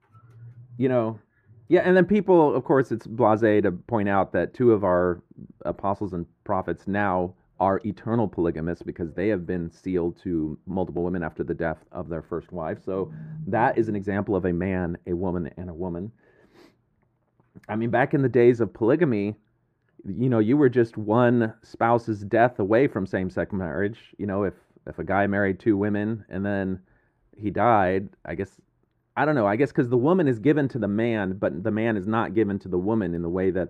you know. Yeah, and then people, of course, it's blasé to point out that two of our apostles and prophets now are eternal polygamists because they have been sealed to multiple women after the death of their first wife. So that is an example of a man, a woman, and a woman. I mean, back in the days of polygamy, you know, you were just one spouse's death away from same sex marriage. You know, if if a guy married two women and then he died, I guess i don't know i guess because the woman is given to the man but the man is not given to the woman in the way that